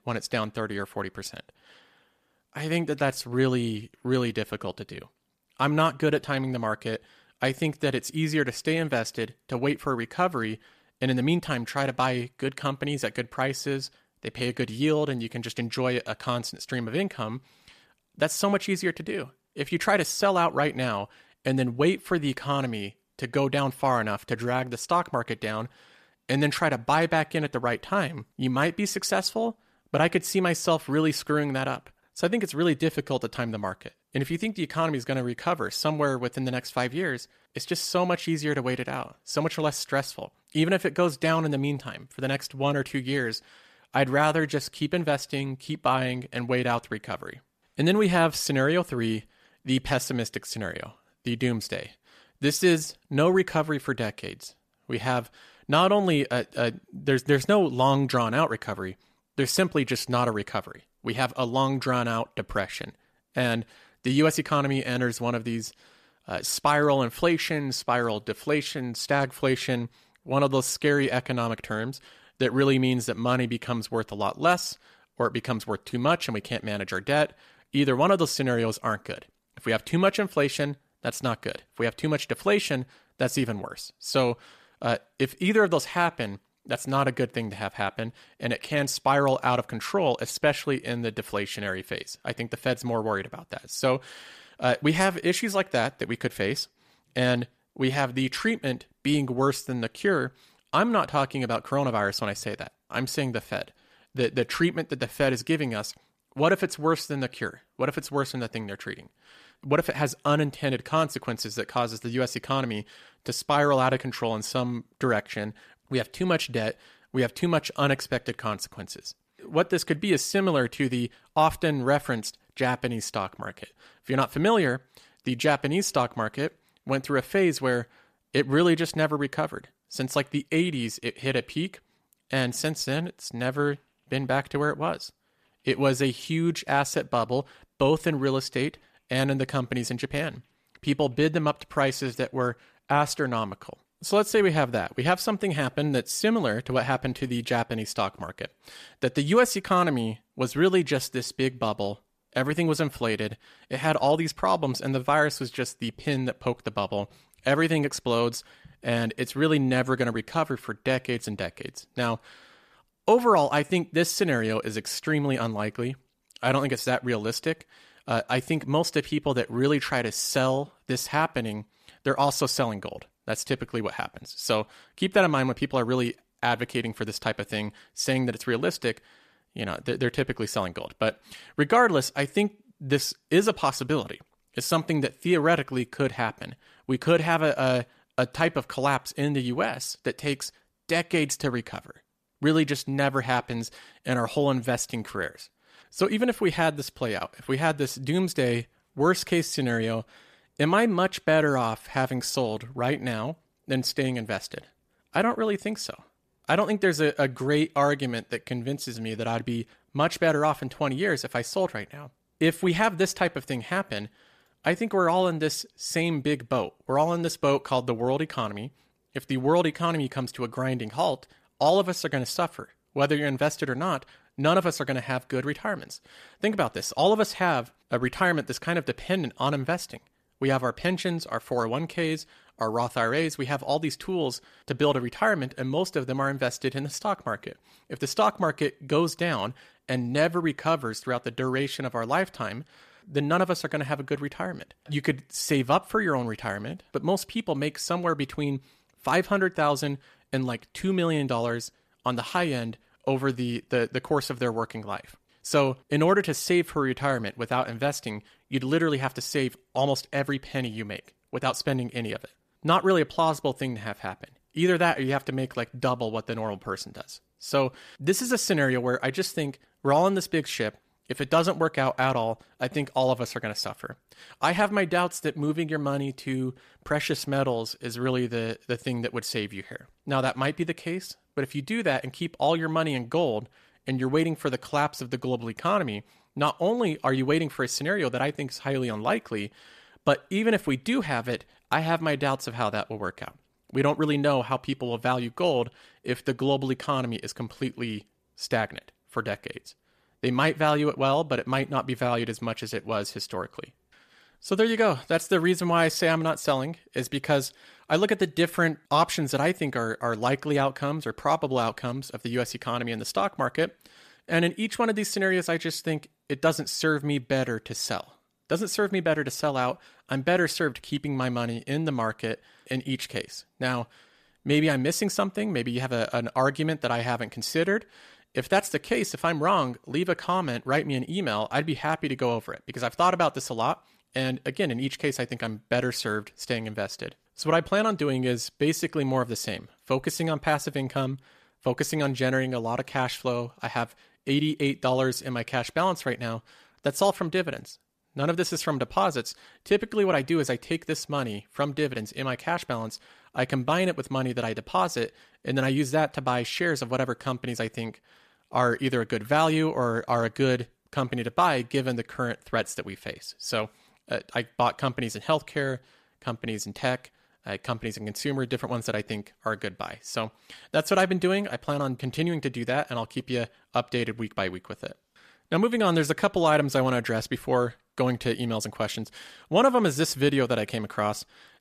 when it's down 30 or 40%. I think that that's really, really difficult to do. I'm not good at timing the market. I think that it's easier to stay invested, to wait for a recovery, and in the meantime, try to buy good companies at good prices. They pay a good yield and you can just enjoy a constant stream of income. That's so much easier to do. If you try to sell out right now and then wait for the economy to go down far enough to drag the stock market down and then try to buy back in at the right time, you might be successful, but I could see myself really screwing that up. So I think it's really difficult to time the market. And if you think the economy is going to recover somewhere within the next five years, it's just so much easier to wait it out, so much less stressful. Even if it goes down in the meantime for the next one or two years. I'd rather just keep investing, keep buying and wait out the recovery. And then we have scenario 3, the pessimistic scenario, the doomsday. This is no recovery for decades. We have not only a, a there's there's no long drawn out recovery. There's simply just not a recovery. We have a long drawn out depression and the US economy enters one of these uh, spiral inflation, spiral deflation, stagflation, one of those scary economic terms. That really means that money becomes worth a lot less or it becomes worth too much and we can't manage our debt. Either one of those scenarios aren't good. If we have too much inflation, that's not good. If we have too much deflation, that's even worse. So, uh, if either of those happen, that's not a good thing to have happen and it can spiral out of control, especially in the deflationary phase. I think the Fed's more worried about that. So, uh, we have issues like that that we could face and we have the treatment being worse than the cure. I'm not talking about coronavirus when I say that. I'm saying the Fed. The, the treatment that the Fed is giving us, what if it's worse than the cure? What if it's worse than the thing they're treating? What if it has unintended consequences that causes the US economy to spiral out of control in some direction? We have too much debt. We have too much unexpected consequences. What this could be is similar to the often referenced Japanese stock market. If you're not familiar, the Japanese stock market went through a phase where it really just never recovered since like the 80s it hit a peak and since then it's never been back to where it was it was a huge asset bubble both in real estate and in the companies in japan people bid them up to prices that were astronomical so let's say we have that we have something happen that's similar to what happened to the japanese stock market that the us economy was really just this big bubble everything was inflated it had all these problems and the virus was just the pin that poked the bubble everything explodes and it's really never going to recover for decades and decades now overall i think this scenario is extremely unlikely i don't think it's that realistic uh, i think most of the people that really try to sell this happening they're also selling gold that's typically what happens so keep that in mind when people are really advocating for this type of thing saying that it's realistic you know they're typically selling gold but regardless i think this is a possibility is something that theoretically could happen. We could have a, a a type of collapse in the U.S. that takes decades to recover. Really, just never happens in our whole investing careers. So even if we had this play out, if we had this doomsday worst case scenario, am I much better off having sold right now than staying invested? I don't really think so. I don't think there's a, a great argument that convinces me that I'd be much better off in 20 years if I sold right now. If we have this type of thing happen. I think we're all in this same big boat. We're all in this boat called the world economy. If the world economy comes to a grinding halt, all of us are going to suffer. Whether you're invested or not, none of us are going to have good retirements. Think about this all of us have a retirement that's kind of dependent on investing. We have our pensions, our 401ks, our Roth IRAs. We have all these tools to build a retirement, and most of them are invested in the stock market. If the stock market goes down and never recovers throughout the duration of our lifetime, then none of us are going to have a good retirement you could save up for your own retirement but most people make somewhere between 500000 and like 2 million dollars on the high end over the, the, the course of their working life so in order to save for retirement without investing you'd literally have to save almost every penny you make without spending any of it not really a plausible thing to have happen either that or you have to make like double what the normal person does so this is a scenario where i just think we're all on this big ship if it doesn't work out at all, I think all of us are going to suffer. I have my doubts that moving your money to precious metals is really the, the thing that would save you here. Now, that might be the case, but if you do that and keep all your money in gold and you're waiting for the collapse of the global economy, not only are you waiting for a scenario that I think is highly unlikely, but even if we do have it, I have my doubts of how that will work out. We don't really know how people will value gold if the global economy is completely stagnant for decades. They might value it well, but it might not be valued as much as it was historically. So there you go. That's the reason why I say I'm not selling, is because I look at the different options that I think are, are likely outcomes or probable outcomes of the US economy and the stock market. And in each one of these scenarios, I just think it doesn't serve me better to sell. It doesn't serve me better to sell out. I'm better served keeping my money in the market in each case. Now, maybe I'm missing something. Maybe you have a, an argument that I haven't considered. If that's the case, if I'm wrong, leave a comment, write me an email. I'd be happy to go over it because I've thought about this a lot. And again, in each case, I think I'm better served staying invested. So, what I plan on doing is basically more of the same focusing on passive income, focusing on generating a lot of cash flow. I have $88 in my cash balance right now. That's all from dividends. None of this is from deposits. Typically, what I do is I take this money from dividends in my cash balance, I combine it with money that I deposit, and then I use that to buy shares of whatever companies I think are either a good value or are a good company to buy given the current threats that we face. So, uh, I bought companies in healthcare, companies in tech, uh, companies in consumer, different ones that I think are a good buy. So, that's what I've been doing. I plan on continuing to do that, and I'll keep you updated week by week with it. Now, moving on, there's a couple items I want to address before going to emails and questions one of them is this video that i came across